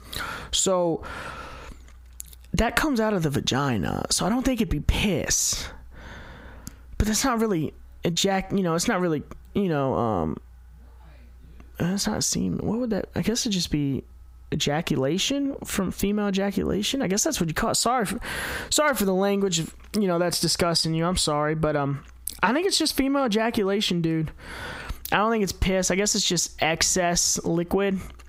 so that comes out of the vagina, so I don't think it'd be piss. But that's not really ejac. You know, it's not really you know. um That's not seen, What would that? I guess it'd just be ejaculation from female ejaculation. I guess that's what you call. It. Sorry, for- sorry for the language. You know, that's disgusting. You, I'm sorry, but um, I think it's just female ejaculation, dude i don't think it's piss i guess it's just excess liquid